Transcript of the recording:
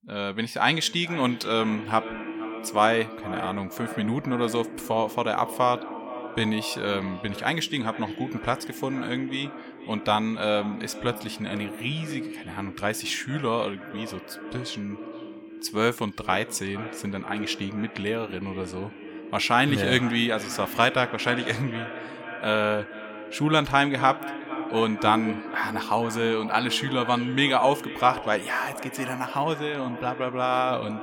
äh, bin ich eingestiegen und ähm, habe zwei keine Ahnung fünf Minuten oder so vor, vor der Abfahrt bin ich ähm, bin ich eingestiegen habe noch einen guten Platz gefunden irgendwie und dann ähm, ist plötzlich eine riesige keine Ahnung 30 Schüler irgendwie so zwischen zwölf und dreizehn sind dann eingestiegen mit Lehrerin oder so Wahrscheinlich ja. irgendwie, also es war Freitag, wahrscheinlich irgendwie äh, Schullandheim gehabt und dann ah, nach Hause und alle Schüler waren mega aufgebracht, weil ja, jetzt geht's wieder nach Hause und bla bla bla und